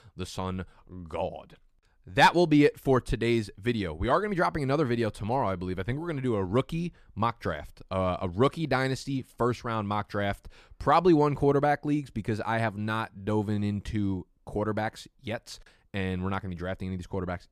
the sun god. That will be it for today's video. We are going to be dropping another video tomorrow, I believe. I think we're going to do a rookie mock draft, uh, a rookie dynasty first round mock draft. Probably one quarterback leagues because I have not dove in into quarterbacks yet and we're not going to be drafting any of these quarterbacks